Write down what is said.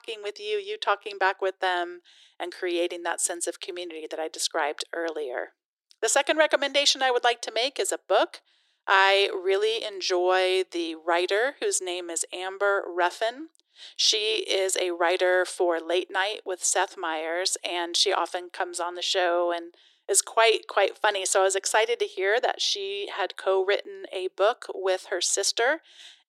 with you, you talking back with them, and creating that sense of community that I described earlier. The second recommendation I would like to make is a book. I really enjoy the writer whose name is Amber Ruffin. She is a writer for Late Night with Seth Meyers and she often comes on the show and is quite quite funny. So I was excited to hear that she had co-written a book with her sister